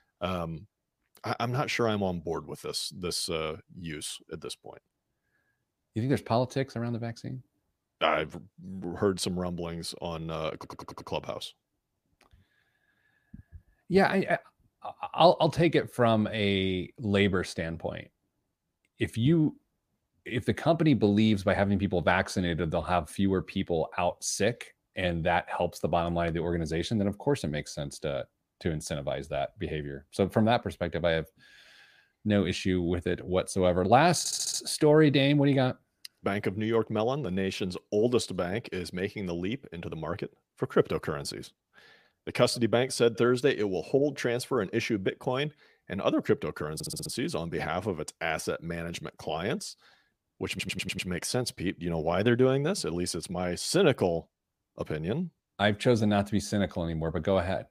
um, I, I'm not sure I'm on board with this this uh, use at this point. You think there's politics around the vaccine? I've heard some rumblings on uh, Clubhouse. Yeah, I, I, I'll, I'll take it from a labor standpoint. If you if the company believes by having people vaccinated, they'll have fewer people out sick and that helps the bottom line of the organization, then of course it makes sense to to incentivize that behavior. So from that perspective, I have no issue with it whatsoever. Last story, Dane, what do you got? Bank of New York Mellon, the nation's oldest bank, is making the leap into the market for cryptocurrencies. The custody bank said Thursday it will hold, transfer, and issue Bitcoin and other cryptocurrencies on behalf of its asset management clients. Which makes sense, Pete. Do you know why they're doing this? At least it's my cynical opinion. I've chosen not to be cynical anymore. But go ahead.